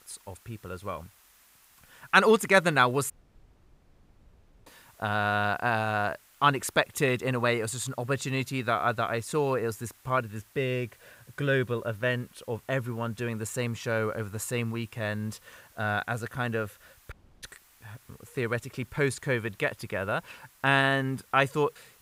of people as well. And Altogether Now was uh, uh, unexpected in a way it was just an opportunity that uh, that I saw it was this part of this big global event of everyone doing the same show over the same weekend uh, as a kind of post theoretically post covid get together and i thought